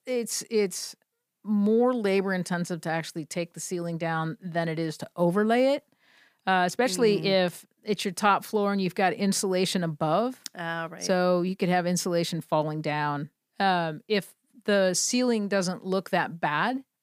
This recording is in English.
it's it's more labor intensive to actually take the ceiling down than it is to overlay it uh, especially mm-hmm. if it's your top floor and you've got insulation above oh, right. so you could have insulation falling down um, if the ceiling doesn't look that bad